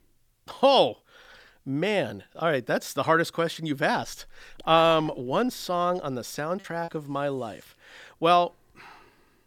Oh, man. All right, that's the hardest question you've asked. Um one song on the soundtrack of my life. Well,